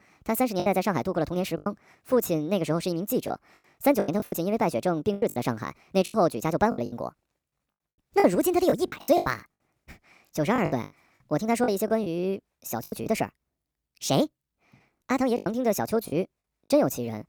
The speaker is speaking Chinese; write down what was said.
。他三十年代在上海度过了童年时光，父亲那个时候是一名记者。三九年，他父亲因为败血症病逝在了上海，那之后举家就搬回了英国。那么如今他得有一百岁了吧？九十二岁。我听他说了一些关于小秋菊的事儿。谁？阿汤爷常听的小秋菊，真有其人